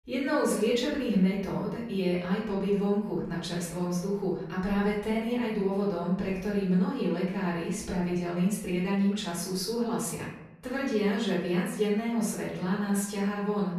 Jednou z liečebných metód je aj pobyt vonku na čerstvom vzduchu a práve ten je aj dôvodom, pre ktorý mnohí lekári s pravidelným striedaním času súhlasia. Tvrdia, že viac denného svetla nás ťahá von